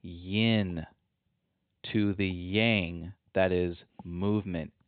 yin to the yang that is movement,